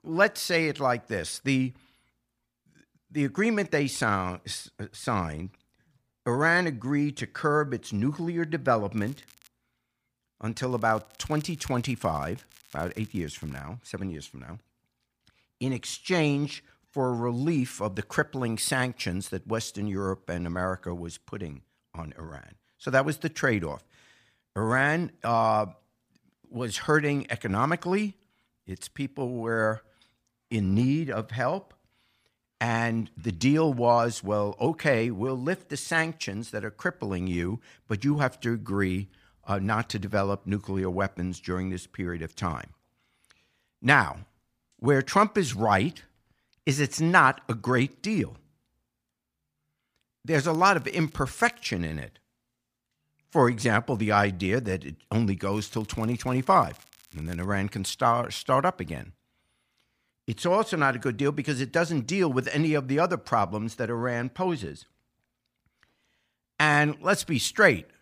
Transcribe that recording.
let's say it like this the, the agreement they signed, Iran agreed to curb its nuclear development until about 2025, about eight years from now, seven years from now, in exchange for relief of the crippling sanctions that Western Europe and America was putting on Iran. So that was the trade off. Iran uh, was hurting economically. Its people were in need of help. And the deal was well, okay, we'll lift the sanctions that are crippling you, but you have to agree uh, not to develop nuclear weapons during this period of time. Now, where Trump is right is it's not a great deal, there's a lot of imperfection in it. For example, the idea that it only goes till twenty twenty five and then Iran can start start up again. It's also not a good deal because it doesn't deal with any of the other problems that Iran poses. And let's be straight,